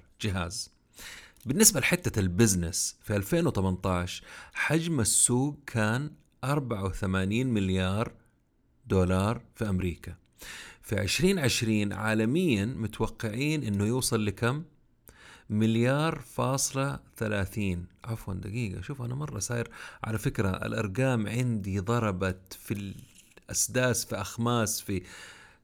جهاز بالنسبه لحته البزنس في 2018 حجم السوق كان 84 مليار دولار في أمريكا في عشرين عالميا متوقعين أنه يوصل لكم مليار فاصلة ثلاثين عفوا دقيقة شوف أنا مرة صاير على فكرة الأرقام عندي ضربت في الأسداس في أخماس في